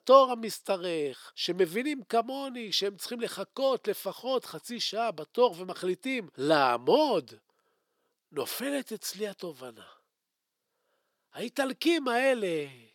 המשתרך, שמבינים כמוני שהם צריכים לחכות לפחות חצי שעה בתור ומחליטים לעמוד. נופלת אצלי התובנה. האיטלקים האלה